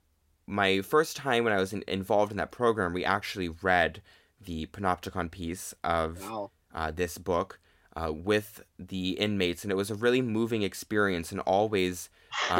my first time when i was in- involved in that program we actually read the panopticon piece of wow. Uh, this book uh, with the inmates. And it was a really moving experience and always